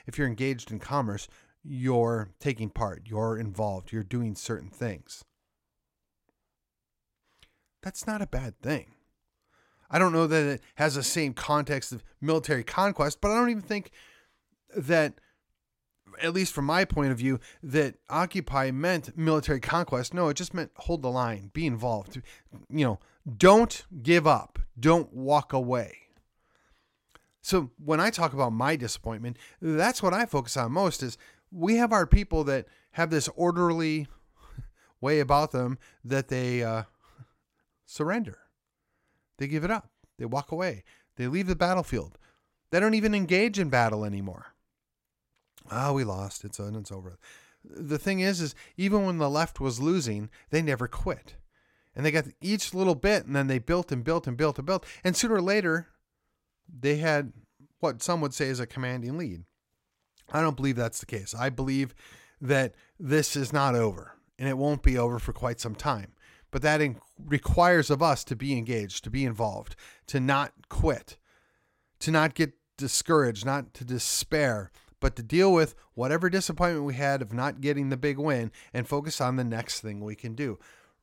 If you're engaged in commerce, you're taking part. You're involved. You're doing certain things that's not a bad thing i don't know that it has the same context of military conquest but i don't even think that at least from my point of view that occupy meant military conquest no it just meant hold the line be involved you know don't give up don't walk away so when i talk about my disappointment that's what i focus on most is we have our people that have this orderly way about them that they uh, surrender they give it up they walk away they leave the battlefield they don't even engage in battle anymore oh we lost it's uh, it's over the thing is is even when the left was losing they never quit and they got each little bit and then they built and built and built and built and sooner or later they had what some would say is a commanding lead i don't believe that's the case i believe that this is not over and it won't be over for quite some time but that in- requires of us to be engaged to be involved to not quit to not get discouraged not to despair but to deal with whatever disappointment we had of not getting the big win and focus on the next thing we can do